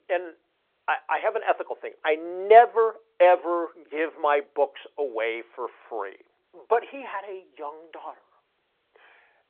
And I, I have an ethical thing I never, ever give my books away for free. But he had a young daughter.